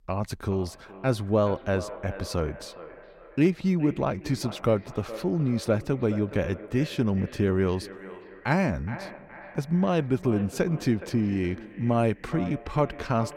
articles as well as episodes. If you would like to subscribe to the full newsletter where you'll get additional materials and as my little incentive to you, my pre podcast